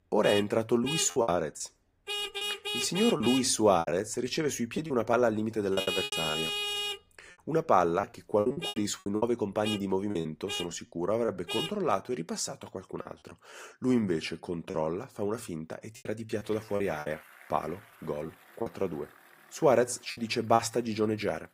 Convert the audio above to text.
Ora è entrato Luis Suarez. Il signor Luis Suarez riceve sui piedi una palla al limite dell'area avversaria. Una palla che qualunque dei suoi nuovi compagni di movimento, sono sicuro, avrebbe controllato e ripassato a qualcun altro. Lui invece controlla, fa una finta e tira di piatto da fuori area. Palo, gol, 4-2. Suarez ci dice basta gigioneggiare.